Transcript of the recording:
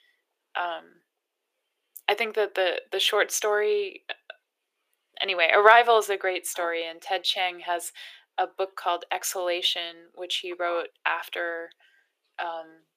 I think that the the short story anyway, Arrival is a great story and Ted Chiang has a book called Exhalation which he wrote after um